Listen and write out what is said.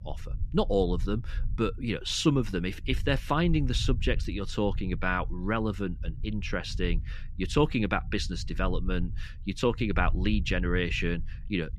offer? Not all of them, but you know some of them. If if they're finding the subjects that you're talking about relevant and interesting, you're talking about business development, you're talking about lead generation. You know,